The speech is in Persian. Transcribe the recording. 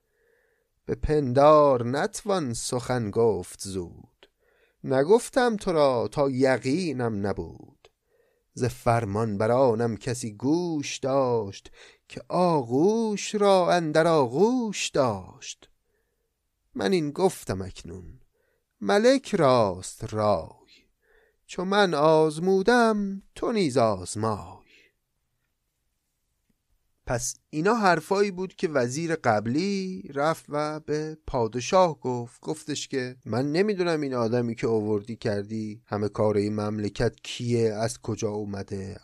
به پندار نتوان سخن گفت زود نگفتم تو را تا یقینم نبود ز فرمان برانم کسی گوش داشت که آغوش را اندر آغوش داشت من این گفتم اکنون ملک راست را چو من آزمودم تو نیز آزمای پس اینا حرفایی بود که وزیر قبلی رفت و به پادشاه گفت گفتش که من نمیدونم این آدمی که آوردی کردی همه کاری مملکت کیه از کجا اومده